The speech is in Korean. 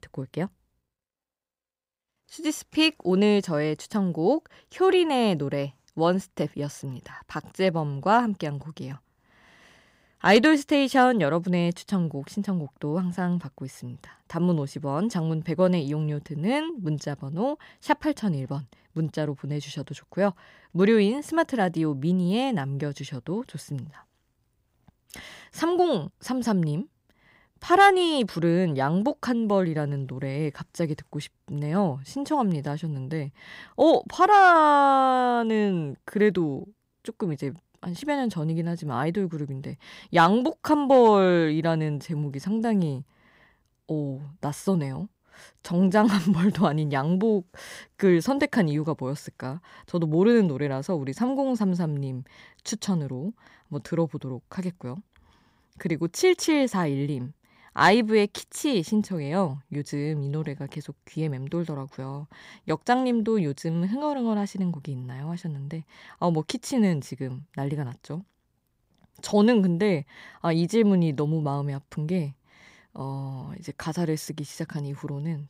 듣고 올게요. 수지스픽 오늘 저의 추천곡 효린의 노래. 원스텝이었습니다. 박재범과 함께한 곡이에요. 아이돌스테이션 여러분의 추천곡, 신청곡도 항상 받고 있습니다. 단문 50원, 장문 100원의 이용료 드는 문자번호 샵 8001번 문자로 보내주셔도 좋고요. 무료인 스마트라디오 미니에 남겨주셔도 좋습니다. 3033님 파란이 부른 양복한벌이라는 노래 갑자기 듣고 싶네요. 신청합니다 하셨는데 어? 파란은 그래도 조금 이제 한 10여 년 전이긴 하지만 아이돌 그룹인데 양복한벌이라는 제목이 상당히 오, 낯서네요. 정장한벌도 아닌 양복을 선택한 이유가 뭐였을까? 저도 모르는 노래라서 우리 3033님 추천으로 한번 들어보도록 하겠고요. 그리고 7741님 아이브의 키치 신청해요. 요즘 이 노래가 계속 귀에 맴돌더라고요. 역장님도 요즘 흥얼흥얼 하시는 곡이 있나요? 하셨는데 아, 뭐 키치는 지금 난리가 났죠. 저는 근데 아, 이 질문이 너무 마음에 아픈 게 어, 이제 가사를 쓰기 시작한 이후로는